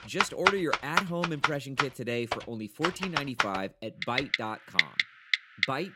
Just order your at home impression kit today for only $14.95 at bite.com.